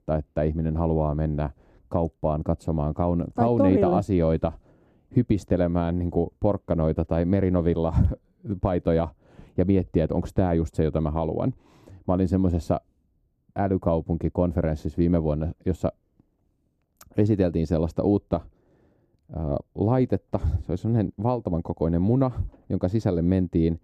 että ihminen haluaa mennä kauppaan, katsomaan kaun- kauneita tullilla. asioita, hypistelemään niinku, porkkanoita tai merinovilla paitoja ja miettiä, että onko tämä just se, jota mä haluan. Mä olin semmoisessa älykaupunkikonferenssissa viime vuonna, jossa esiteltiin sellaista uutta laitetta, se on sellainen valtavan kokoinen muna, jonka sisälle mentiin